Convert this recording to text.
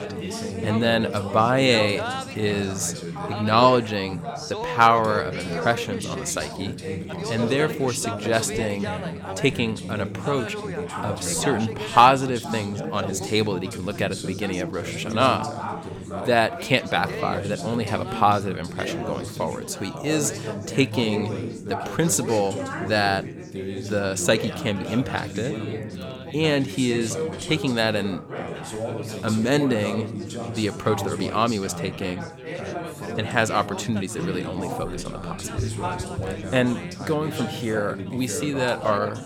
And then Abaye is acknowledging the power of impressions on the psyche, and therefore suggesting taking an approach of certain positive things on his table that he can look at at the beginning of Rosh Hashanah. That can't backfire, that only have a positive impression going forward. So, he is taking the principle that the psyche can be impacted, and he is taking that and amending the approach that Rabbi Ami was taking, and has opportunities that really only focus on the positive. And going from here, we see that our